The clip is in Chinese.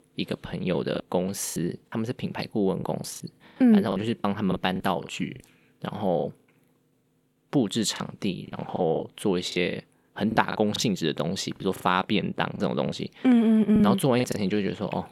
一个朋友的公司，他们是品牌顾问公司，反、嗯、正我就去帮他们搬道具，然后。布置场地，然后做一些很打工性质的东西，比如说发便当这种东西。嗯嗯嗯。然后做完一整天，就觉得说，哦